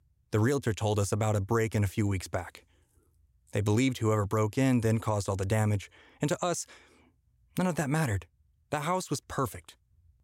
The realtor told us about a break in a few weeks back. They believed whoever broke in then caused all the damage, and to us, none of that mattered. The house was perfect.